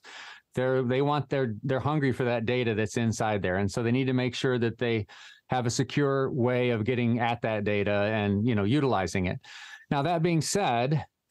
They're, they want their, they're hungry for that data that's inside there. And so they need to make sure that they have a secure way of getting at that data and you know utilizing it. Now that being said,